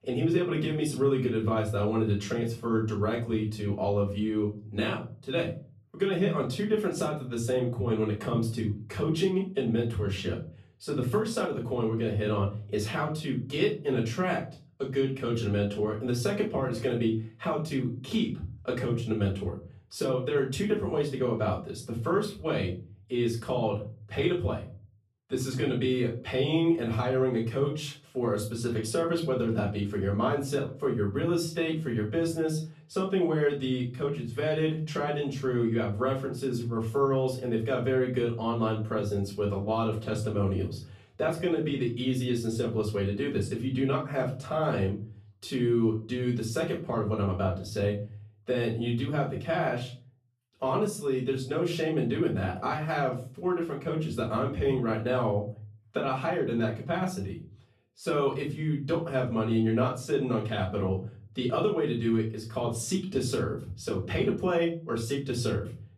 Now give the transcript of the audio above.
And he was able to give me some really good advice that I wanted to transfer directly to all of you now, today. We're gonna hit on two different sides of the same coin when it comes to coaching and mentorship. So, the first side of the coin we're gonna hit on is how to get and attract a good coach and a mentor. And the second part is gonna be how to keep a coach and a mentor. So, there are two different ways to go about this. The first way is called pay to play. This is going to be paying and hiring a coach for a specific service, whether that be for your mindset, for your real estate, for your business, something where the coach is vetted, tried and true, you have references, referrals, and they've got a very good online presence with a lot of testimonials. That's going to be the easiest and simplest way to do this. If you do not have time to do the second part of what I'm about to say, then you do have the cash honestly there's no shame in doing that i have four different coaches that i'm paying right now that i hired in that capacity so if you don't have money and you're not sitting on capital the other way to do it is called seek to serve so pay to play or seek to serve